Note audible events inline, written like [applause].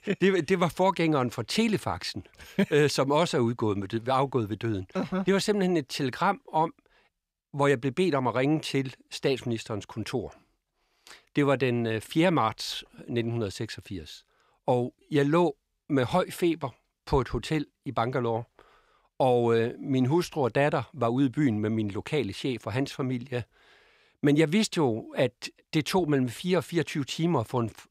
det var forgængeren for Telefaxen, [laughs] øh, som også er udgået med, afgået ved døden. Uh-huh. Det var simpelthen et telegram, om, hvor jeg blev bedt om at ringe til statsministerens kontor. Det var den 4. marts 1986, og jeg lå med høj feber på et hotel i Bangalore, og øh, min hustru og datter var ude i byen med min lokale chef og hans familie. Men jeg vidste jo at det tog mellem 4 og 24 timer at få en f-